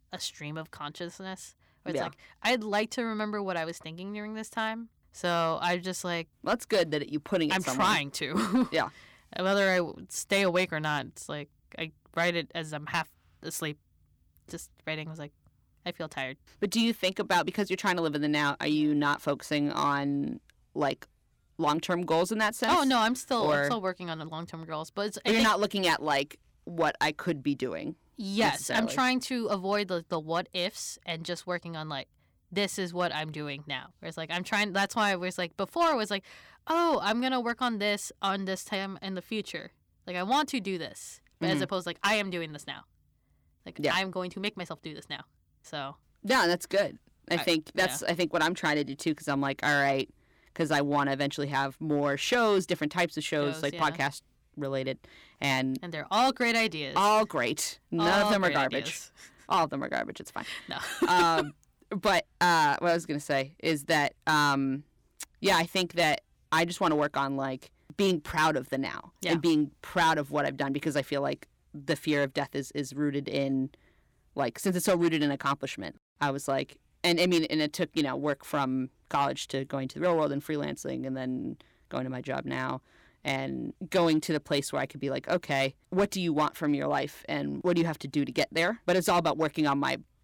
a stream of consciousness. Where it's yeah. like I'd like to remember what I was thinking during this time. So I just like that's good that you putting. It I'm somewhere. trying to. yeah. Whether I stay awake or not, it's like I write it as I'm half asleep just writing was like I feel tired but do you think about because you're trying to live in the now are you not focusing on like long-term goals in that sense oh no I'm still or, I'm still working on the long-term goals but it's, you're think, not looking at like what I could be doing yes I'm trying to avoid the, the what ifs and just working on like this is what I'm doing now it's like I'm trying that's why I was like before it was like oh I'm gonna work on this on this time in the future like I want to do this but mm-hmm. as opposed like I am doing this now like yeah. i'm going to make myself do this now so yeah that's good i, I think that's yeah. i think what i'm trying to do too because i'm like all right because i want to eventually have more shows different types of shows, shows like yeah. podcast related and and they're all great ideas all great none all of them are garbage ideas. all of them are garbage it's fine no um, but uh, what i was going to say is that um, yeah i think that i just want to work on like being proud of the now yeah. and being proud of what i've done because i feel like the fear of death is, is rooted in, like, since it's so rooted in accomplishment, I was like, and I mean, and it took, you know, work from college to going to the real world and freelancing and then going to my job now and going to the place where I could be like, okay, what do you want from your life and what do you have to do to get there? But it's all about working on my,